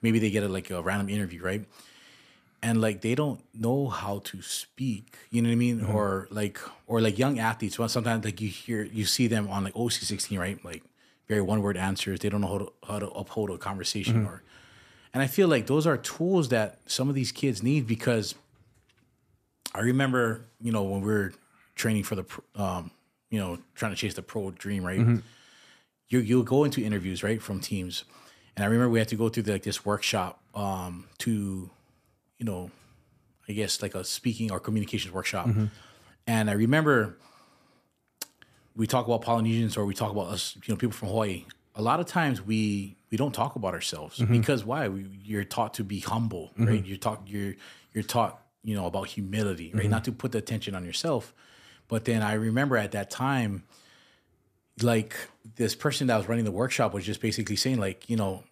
maybe they get a, like a random interview, right? And like they don't know how to speak, you know what I mean, mm-hmm. or like, or like young athletes. Well, sometimes like you hear, you see them on like OC sixteen, right? Like very one word answers. They don't know how to how to uphold a conversation, mm-hmm. or, and I feel like those are tools that some of these kids need because, I remember you know when we we're training for the pro, um, you know trying to chase the pro dream, right? Mm-hmm. You you go into interviews, right, from teams, and I remember we had to go through the, like this workshop um, to you know, I guess like a speaking or communications workshop. Mm-hmm. And I remember we talk about Polynesians or we talk about us, you know, people from Hawaii. A lot of times we, we don't talk about ourselves mm-hmm. because why we, you're taught to be humble, mm-hmm. right? You're taught, you're, you're taught, you know, about humility, right? Mm-hmm. Not to put the attention on yourself. But then I remember at that time, like this person that was running the workshop was just basically saying like, you know,